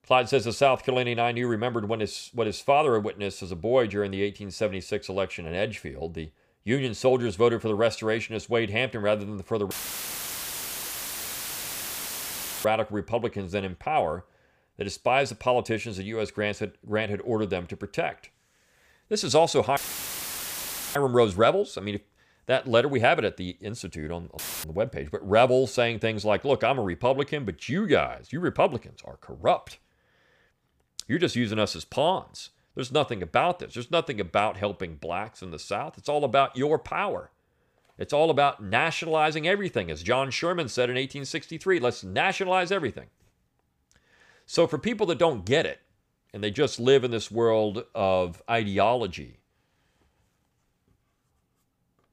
Clyde says the South Carolinian I knew remembered when his what his father had witnessed as a boy during the 1876 election in Edgefield the Union soldiers voted for the restorationist Wade Hampton rather than for the further radical Republicans then in power. that despised the politicians that U.S. Grant had, Grant had ordered them to protect. This is also Hiram Rose Rebels. I mean, that letter, we have it at the Institute on, on the webpage, but Rebels saying things like, look, I'm a Republican, but you guys, you Republicans, are corrupt. You're just using us as pawns. There's nothing about this. There's nothing about helping blacks in the South. It's all about your power. It's all about nationalizing everything. As John Sherman said in 1863, let's nationalize everything. So, for people that don't get it and they just live in this world of ideology,